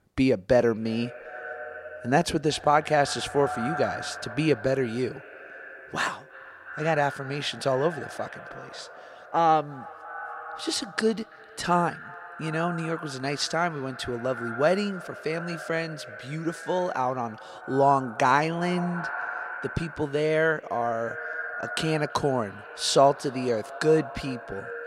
be a better me. And that's what this podcast is for for you guys, to be a better you. Wow. I got affirmations all over the fucking place. Um, it was just a good time, you know. New York was a nice time. We went to a lovely wedding for family friends. Beautiful out on Long Island. The people there are a can of corn, salt of the earth, good people.